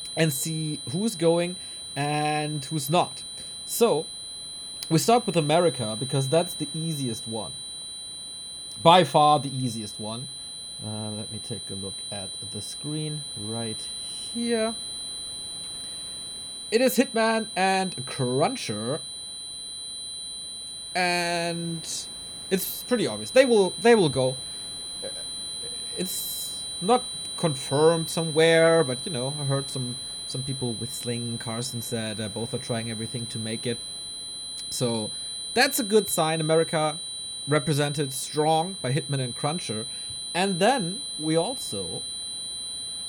and see who's going and who's not. So we start with America because that's the easiest one. By far the easiest one. Uh, let me take a look at the screen right here. It is Hitman and Cruncher. And it's pretty obvious they will they will go it's not confirmed somewhere, but you know, I heard some some people whistling. Carson said, uh, both are trying everything to make it. So that's a good sign America represented strong by Hitman and Cruncher, and then we also